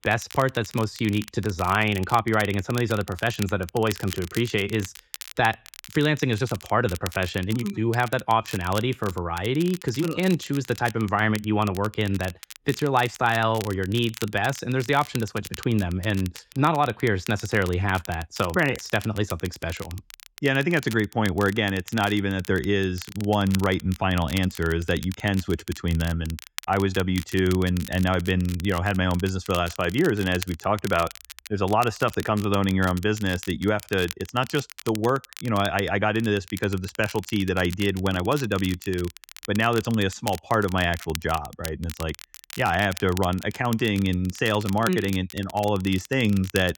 best part that's most unique to design and copywriting and some of these other professions that I've always come to appreciate is that freelancing is just a part of the profession. And you do have that optionality for variety because you can choose the type of environment you want to work in that fits your lifestyle or your needs the best. And there's the option to switch between them. And not a lot of queers necessarily have that. So right. it's definitely something special. Yeah, and I think that's a great point where, again, it's not even that there is one right and final answer, is that you can switch between them. And I was W 2 and and now I've been, you know, had my own business for the last five years. And as we've talked about, there's a lot of stuff that comes with owning your own business that you have to, it's not just the work, you know, I, I got into this because of the specialty that I did when I was a W 2, but now that's only a small part of my actual job, right? And it's like, yeah, I have to run accounting and sales and marketing mm-hmm. and, and all of these things that